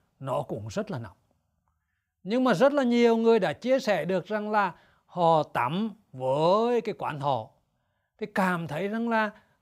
nó cũng rất là nóng nhưng mà rất là nhiều người đã chia sẻ được rằng là họ tắm với cái quán họ thì cảm thấy rằng là